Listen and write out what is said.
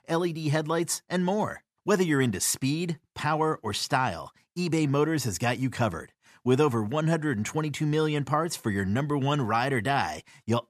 LED headlights, and more. Whether you're into speed, power, or style, eBay Motors has got you covered. With over 122 million parts for your number one ride or die, you'll